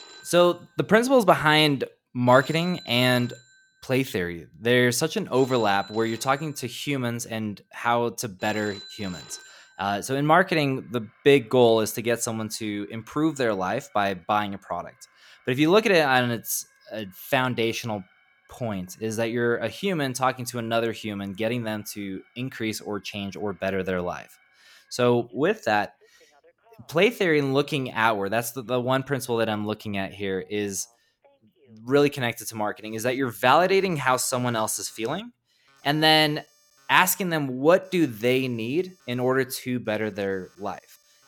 So, the principles behind marketing and play theory, there's such an overlap where you're talking to humans and how to better humans. Uh, So, in marketing, the big goal is to get someone to improve their life by buying a product. But if you look at it on its foundational point is that you're a human talking to another human getting them to increase or change or better their life so with that play theory and looking outward that's the, the one principle that i'm looking at here is really connected to marketing is that you're validating how someone else is feeling and then asking them what do they need in order to better their life